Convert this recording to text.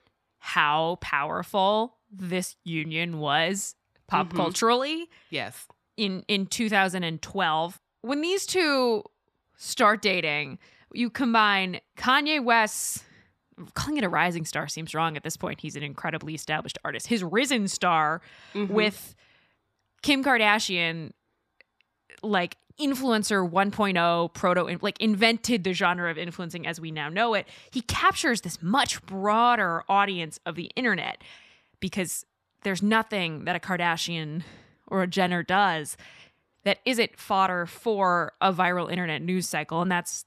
how powerful this union was pop culturally mm-hmm. yes in, in 2012 when these two start dating, you combine Kanye West, calling it a rising star seems wrong at this point. He's an incredibly established artist. His risen star mm-hmm. with Kim Kardashian, like influencer 1.0, proto, like invented the genre of influencing as we now know it. He captures this much broader audience of the internet because there's nothing that a Kardashian or a Jenner does. That isn't fodder for a viral internet news cycle, and that's